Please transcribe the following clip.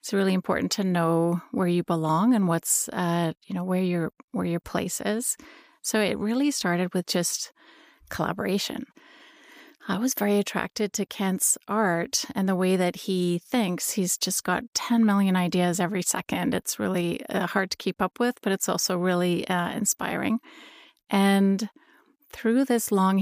it's really important to know where you belong and what's uh, you know where your where your place is. So it really started with just collaboration. I was very attracted to Kent's art and the way that he thinks. He's just got 10 million ideas every second. It's really hard to keep up with, but it's also really uh, inspiring. And through this long